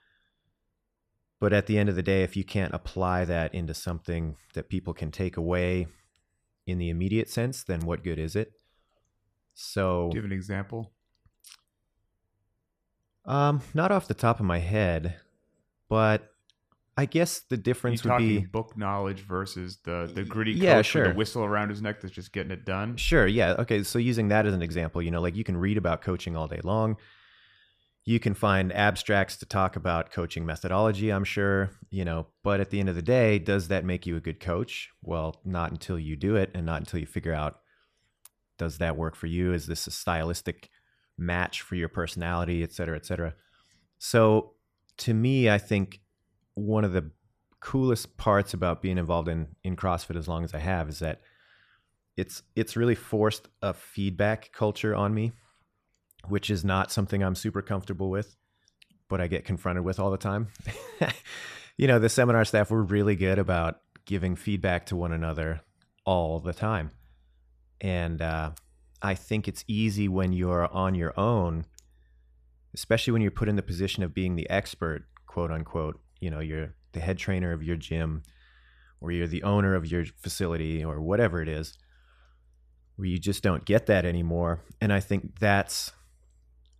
But at the end of the day, if you can't apply that into something that people can take away in the immediate sense, then what good is it? So give an example. Um, not off the top of my head, but I guess the difference would be book knowledge versus the, the gritty yeah, coach sure. with the whistle around his neck that's just getting it done. Sure, yeah. Okay. So using that as an example, you know, like you can read about coaching all day long. You can find abstracts to talk about coaching methodology, I'm sure, you know, but at the end of the day, does that make you a good coach? Well, not until you do it and not until you figure out, does that work for you? Is this a stylistic match for your personality, et cetera, et cetera? So to me, I think one of the coolest parts about being involved in, in CrossFit as long as I have is that it's it's really forced a feedback culture on me, which is not something I'm super comfortable with, but I get confronted with all the time. you know the seminar staff were really good about giving feedback to one another all the time. and uh, I think it's easy when you're on your own, especially when you're put in the position of being the expert quote unquote. You know, you're the head trainer of your gym, or you're the owner of your facility, or whatever it is. Where you just don't get that anymore, and I think that's